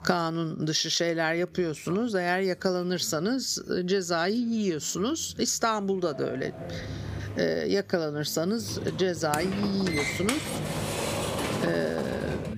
kanun dışı şeyler yapıyorsunuz. Eğer yakalanırsanız cezayı yiyorsunuz. İstanbul'da da öyle e, yakalanırsanız cezayı yiyorsunuz. E,